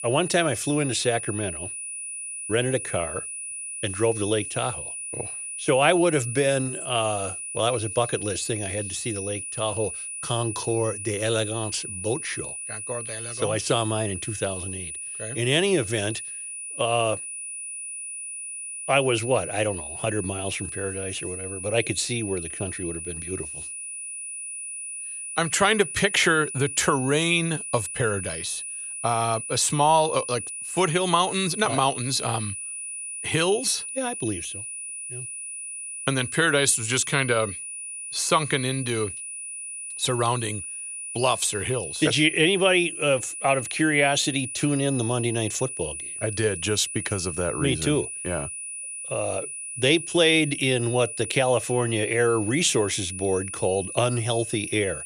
Uh, one time I flew into Sacramento, rented a car and drove to Lake Tahoe. Oh, so I would have been, uh, well, that was a bucket list thing. I had to see the Lake Tahoe Concours d'Elegance boat show. D'Elegance. So I saw mine in 2008. Okay. In any event, uh, I was what, I don't know, 100 miles from paradise or whatever, but I could see where the country would have been beautiful. I'm trying to picture the terrain of paradise uh, a small, uh, like, foothill mountains, not uh, mountains, um, hills. Yeah, I believe so and then Paradise was just kind of sunken into surrounding bluffs or hills. Did That's... you anybody uh, out of curiosity tune in the Monday night football game? I did just because of that reason. Me too. Yeah. Uh, they played in what the California Air Resources Board called unhealthy air.